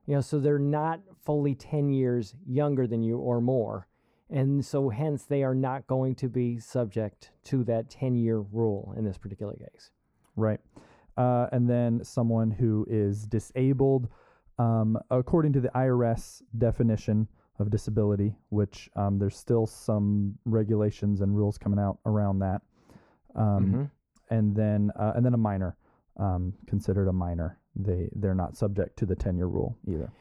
You know, so they're not fully 10 years younger than you or more. And so, hence, they are not going to be subject to that ten-year rule in this particular case, right? Uh, and then, someone who is disabled, um, according to the IRS definition of disability, which um, there is still some regulations and rules coming out around that, um, mm-hmm. and then, uh, and then, a minor um, considered a minor. They, they're not subject to the 10 year rule either.